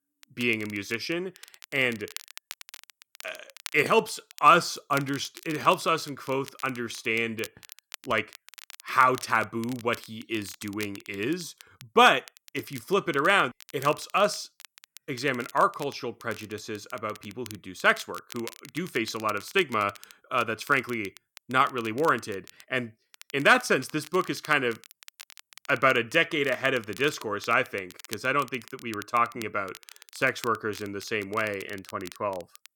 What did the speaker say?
being a musician and uh, it helps us underst it helps us in Quoth understand like how taboo what he is doing is but if you flip it around it helps us examine our cultural prejudices about people who do sex work who do face a lot of stigma uh, that's frankly not really warranted and in that sense this book is kind of about a decade ahead of the discourse I think because I don't think that we were talking about sex workers in the same way in